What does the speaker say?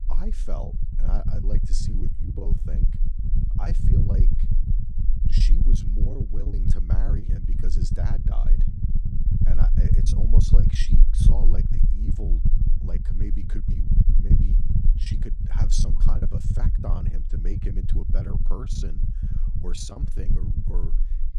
I felt, and I, I'd like to see what you both think, I feel like, she was more willing to marry him because his dad died and I, it's almost like she saw like the evil like maybe could be maybe she could have some kind of effect on him to make him into a better person or something or or